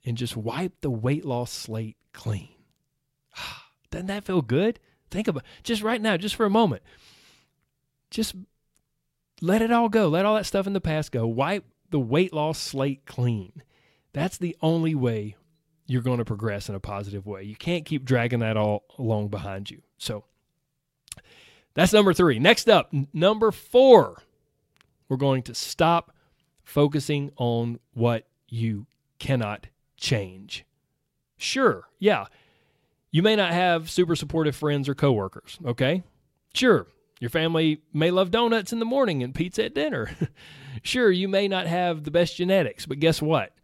and just wipe the weight loss slate clean doesn't that feel good think about just right now just for a moment just let it all go let all that stuff in the past go wipe the weight loss slate clean. That's the only way you're going to progress in a positive way. You can't keep dragging that all along behind you. So that's number three. Next up, n- number four, we're going to stop focusing on what you cannot change. Sure. Yeah. You may not have super supportive friends or coworkers. Okay. Sure. Your family may love donuts in the morning and pizza at dinner. sure, you may not have the best genetics, but guess what?